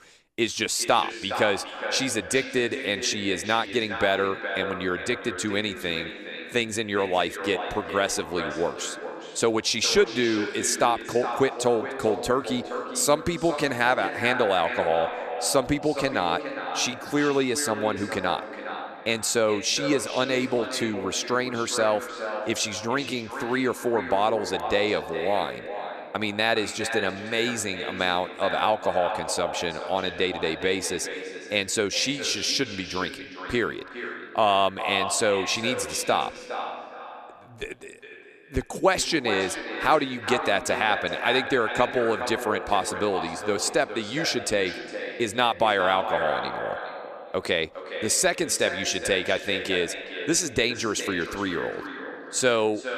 is just stop because she's addicted and she is not getting better. And when you're addicted to anything, things in your life get progressively worse. So what she should do is stop, quit, told cold turkey. Some people can have handle alcohol, some people cannot. She clearly is someone who cannot, and so she is unable to restrain herself if she's drinking three or four bottles a day of wine. I mean, that is just an amazing amount of alcohol consumption on a day to day basis, and so she just shouldn't be drinking. Period. Um, and so she needs to stop. Th- th- the question is, how do you get that to happen? I think there are a couple of different possibilities. The step that you should take is not buy her alcohol anymore. Okay. The second step you should take, I think, is this is dangerous for your three year old. So